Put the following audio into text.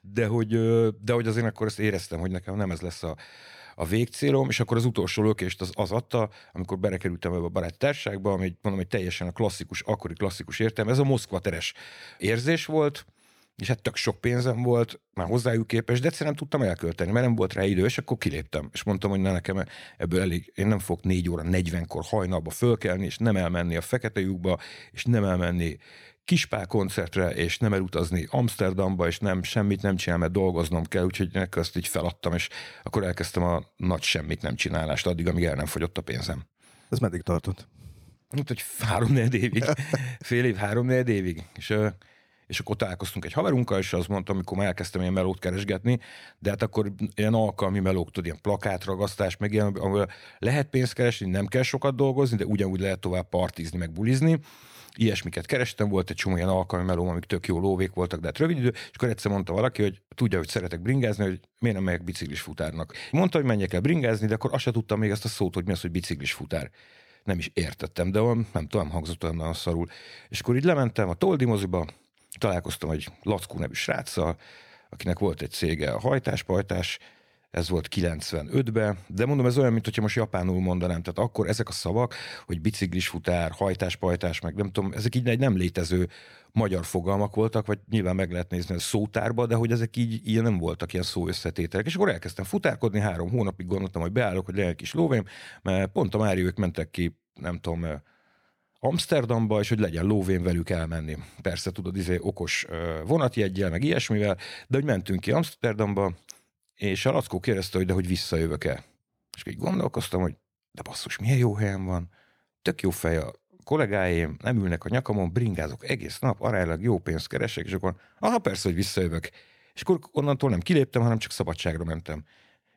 De hogy, de hogy azért akkor ezt éreztem, hogy nekem nem ez lesz a, a végcélom. És akkor az utolsó lökést az, az adta, amikor berekerültem ebbe a barát ami egy, mondom, egy teljesen a klasszikus, akkori klasszikus értem. Ez a Moszkva érzés volt és hát tök sok pénzem volt, már hozzájuk képes, de egyszerűen nem tudtam elkölteni, mert nem volt rá idő, és akkor kiléptem, és mondtam, hogy ne nekem ebből elég, én nem fogok négy óra, negyvenkor hajnalba fölkelni, és nem elmenni a fekete lyukba, és nem elmenni kispál koncertre, és nem elutazni Amsterdamba, és nem semmit nem csinál, mert dolgoznom kell, úgyhogy nekem ezt így feladtam, és akkor elkezdtem a nagy semmit nem csinálást addig, amíg el nem fogyott a pénzem. Ez meddig tartott? Hát, hogy három évig. Fél év, három évig. És, és akkor találkoztunk egy haverunkkal, és azt mondtam, amikor már elkezdtem ilyen melót keresgetni, de hát akkor ilyen alkalmi melók, tudod, ilyen plakátragasztás, meg ilyen, amivel lehet pénzt keresni, nem kell sokat dolgozni, de ugyanúgy lehet tovább partizni, meg bulizni. Ilyesmiket kerestem, volt egy csomó ilyen alkalmi melóm, amik tök jó lóvék voltak, de hát rövid idő, és akkor egyszer mondta valaki, hogy tudja, hogy szeretek bringázni, hogy miért nem megyek biciklis futárnak. Mondta, hogy menjek el bringázni, de akkor azt sem tudtam még ezt a szót, hogy mi az, hogy biciklis futár. Nem is értettem, de van, nem tudom, hangzott olyan szarul. És akkor így lementem a Toldi találkoztam egy Lackó nevű sráccal, akinek volt egy cége a hajtás, pajtás, ez volt 95-ben, de mondom, ez olyan, mintha most japánul mondanám, tehát akkor ezek a szavak, hogy biciklis futár, hajtás, pajtás, meg nem tudom, ezek így egy nem létező magyar fogalmak voltak, vagy nyilván meg lehet nézni a szótárba, de hogy ezek így, ilyen nem voltak ilyen szó összetételek. És akkor elkezdtem futárkodni, három hónapig gondoltam, hogy beállok, hogy legyen kis lóvém, mert pont a Máriók mentek ki, nem tudom, Amsterdamba, és hogy legyen lóvén velük elmenni. Persze, tudod, egy izé, okos vonatjegyjel, meg ilyesmivel, de hogy mentünk ki Amsterdamba, és a Lackó kérdezte, hogy de hogy visszajövök-e. És így gondolkoztam, hogy de basszus, milyen jó helyem van, tök jó fej a kollégáim, nem ülnek a nyakamon, bringázok egész nap, aránylag jó pénzt keresek, és akkor, aha persze, hogy visszajövök. És akkor onnantól nem kiléptem, hanem csak szabadságra mentem.